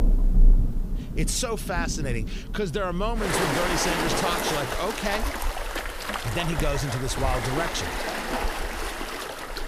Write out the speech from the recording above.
It's so fascinating because there are moments when Bernie Sanders talks, you're like, okay. But then he goes into this wild direction.